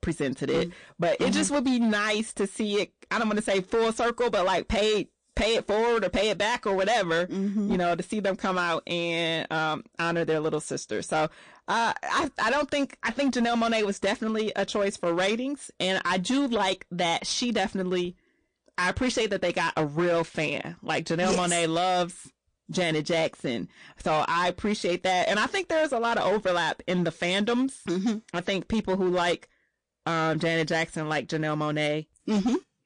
presented it, mm-hmm. but it mm-hmm. just would be nice to see it. I don't want to say full circle, but like paid. Pay it forward or pay it back or whatever, mm-hmm. you know, to see them come out and um, honor their little sister. So uh, I I don't think, I think Janelle Monet was definitely a choice for ratings. And I do like that she definitely, I appreciate that they got a real fan. Like Janelle yes. Monet loves Janet Jackson. So I appreciate that. And I think there's a lot of overlap in the fandoms. Mm-hmm. I think people who like um, Janet Jackson like Janelle Monet mm-hmm.